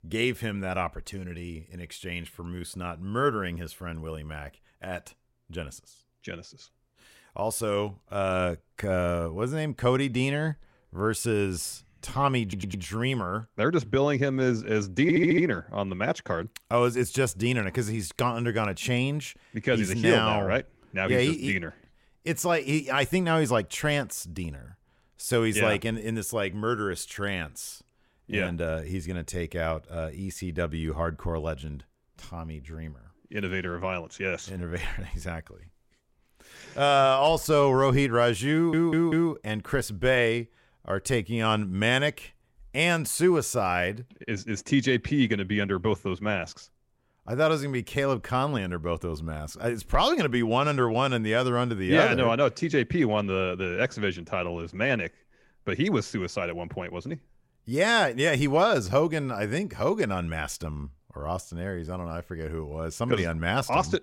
gave him that opportunity in exchange for Moose not murdering his friend Willie Mack at Genesis. Genesis. Also, uh, uh what is his name? Cody Deaner versus Tommy Dreamer. They're just billing him as as Deener on the match card. Oh, it's, it's just Deener because he's gone, undergone a change. Because he's, he's a now, heel now, right? Now yeah, he's he, Deener. It's like he, I think now he's like trance Deener. So he's yeah. like in, in this like murderous trance. Yeah. And and uh, he's gonna take out uh, ECW Hardcore Legend Tommy Dreamer, innovator of violence. Yes, innovator exactly. Uh, also, Rohit Raju and Chris Bay are taking on Manic. And suicide. Is is TJP gonna be under both those masks? I thought it was gonna be Caleb Conley under both those masks. It's probably gonna be one under one and the other under the yeah, other. Yeah, no, I know. TJP won the the X division title as Manic, but he was suicide at one point, wasn't he? Yeah, yeah, he was. Hogan, I think Hogan unmasked him or Austin Aries, I don't know, I forget who it was. Somebody unmasked Austin,